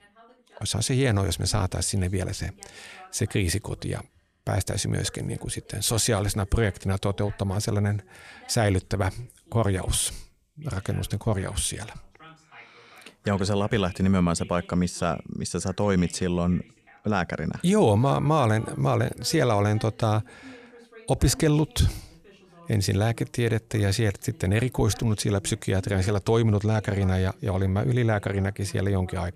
olisihan se hienoa, jos me saataisiin sinne vielä se, se kriisikoti ja päästäisiin myöskin niin kuin sitten sosiaalisena projektina toteuttamaan sellainen säilyttävä korjaus, rakennusten korjaus siellä. Ja onko se Lapin lähti nimenomaan se paikka, missä, missä sä toimit silloin lääkärinä? Joo, mä, mä, olen, mä olen, siellä olen tota, opiskellut ensin lääketiedettä ja sieltä sitten erikoistunut siellä siellä toiminut lääkärinä ja, ja, olin mä ylilääkärinäkin siellä jonkin